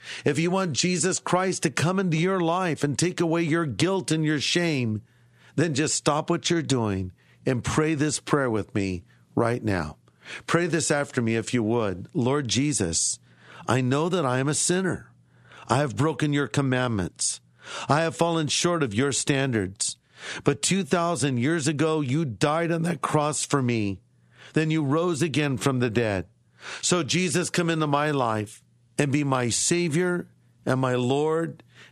if you want Jesus Christ to come into your life and take away your guilt and your shame, then just stop what you're doing and pray this prayer with me right now. Pray this after me if you would. Lord Jesus, I know that I am a sinner. I have broken your commandments. I have fallen short of your standards. But 2000 years ago, you died on that cross for me. Then you rose again from the dead. So Jesus, come into my life and be my savior and my Lord